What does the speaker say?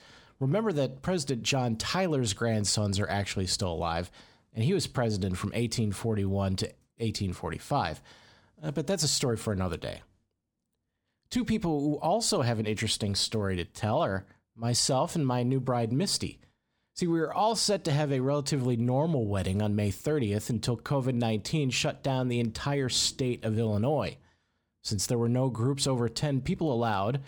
remember that President John Tyler's grandsons are actually still alive. And he was president from 1841 to 1845. Uh, but that's a story for another day. Two people who also have an interesting story to tell are myself and my new bride, Misty. See, we were all set to have a relatively normal wedding on May 30th until COVID 19 shut down the entire state of Illinois. Since there were no groups over 10 people allowed,